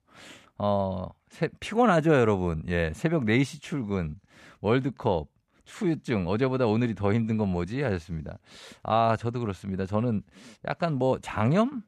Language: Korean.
어, 세, 피곤하죠, 여러분? 예, 새벽 4시 출근, 월드컵, 추유증, 어제보다 오늘이 더 힘든 건 뭐지? 하셨습니다. 아, 저도 그렇습니다. 저는 약간 뭐, 장염?